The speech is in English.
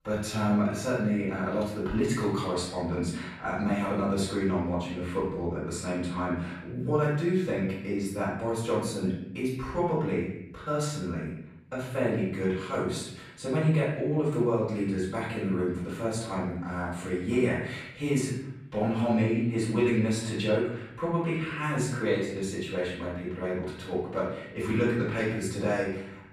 but um, certainly uh, a lot of the political correspondents uh, may have another screen on watching the football at the same time. What I do think is that Boris Johnson. Is probably personally a fairly good host. So, when you get all of the world leaders back in the room for the first time uh, for a year, his bonhomie, his willingness to joke, probably has created a situation where people are able to talk. But if we look at the papers today,